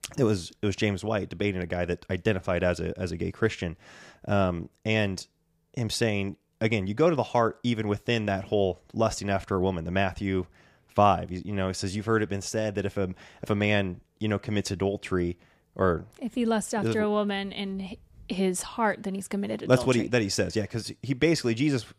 It was it was James White debating a guy that identified as a as a gay Christian. Um, and him saying Again, you go to the heart even within that whole lusting after a woman. The Matthew 5. You know, he says you've heard it been said that if a if a man, you know, commits adultery or if he lusts after a woman in his heart, then he's committed adultery. That's what he that he says. Yeah, cuz he basically Jesus